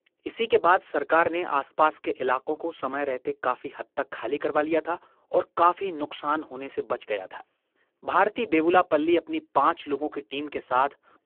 इसी के बाद सरकार ने आसपास के इलाकों को समय रहते काफी हद तक खाली करवा लिया था और काफी नुकसान होने से बच गया था भारतीय देवुला पल्ली अपनी पांच लोगों की टीम के साथ